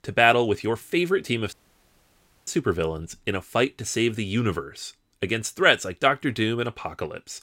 to battle with your favorite team of supervillains in a fight to save the universe against threats like Doctor Doom and Apocalypse.